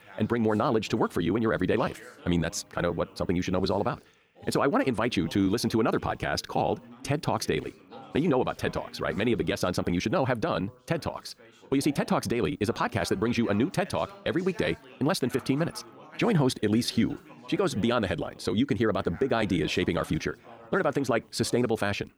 and bring more knowledge to work for you in your everyday life. I mean, that's kind of what something you should know is all about. And so, I want to invite you to listen to another podcast called TED Talks Daily. Now, you know about TED Talks, right? Many of the guests on something you should know have done TED Talks. Well, you see, TED Talks Daily is a podcast that brings you a new TED Talk every weekday in less than 15 minutes. Join host Elise Hugh. She goes beyond the headlines so you can hear about the big ideas shaping our future. Learn about things like sustainable fashion,